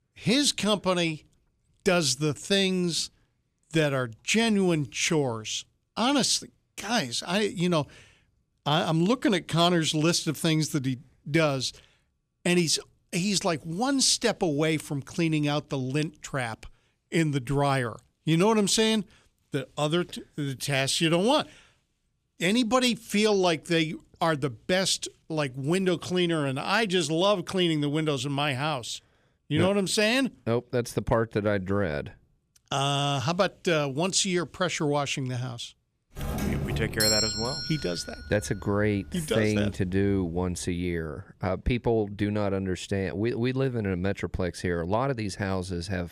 his company does the things that are genuine chores honestly guys i you know i'm looking at connor's list of things that he does and he's he's like one step away from cleaning out the lint trap in the dryer you know what i'm saying the other t- the tasks you don't want anybody feel like they are the best like window cleaner and i just love cleaning the windows in my house you know nope. what i'm saying nope that's the part that i dread uh, how about uh, once a year pressure washing the house we, we take care of that as well. He does that. That's a great thing that. to do once a year. Uh, people do not understand. We, we live in a Metroplex here. A lot of these houses